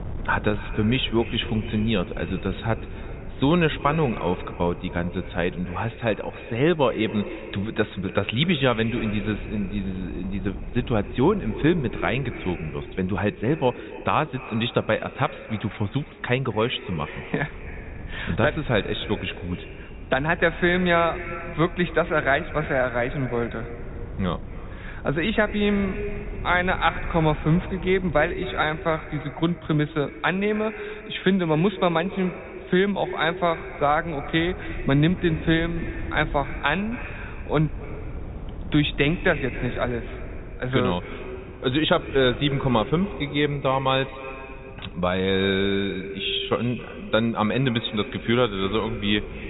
hat das für mich wirklich funktioniert. Also das hat so eine Spannung aufgebaut die ganze Zeit. Und du hast halt auch selber eben, du, das, das liebe ich ja, wenn du in, dieses, in, diese, in diese Situation im Film mit reingezogen wirst. Wenn du halt selber da sitzt und dich dabei ertappst, wie du versuchst, kein Geräusch zu machen. Ja. Und das dann, ist halt echt wirklich gut. Dann hat der Film ja wirklich das erreicht, was er erreichen wollte. Ja. Also ich habe ihm eine 8,5 gegeben, weil ich einfach diese Grundprämisse annehme. Ich finde, man muss bei manchen Filmen auch einfach sagen, okay, man nimmt den Film einfach an und durchdenkt das jetzt nicht alles. Also, genau. Also ich habe äh, 7,5 gegeben damals. Weil ich schon dann am Ende ein bisschen das Gefühl hatte, dass er irgendwie